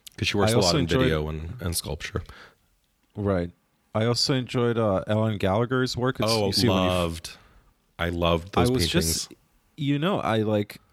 Because she works I a lot in enjoyed, video and, and sculpture. Right. I also enjoyed uh, Ellen Gallagher's work. It's, oh, you see loved. You f- I loved those I was paintings. was just, you know, I like,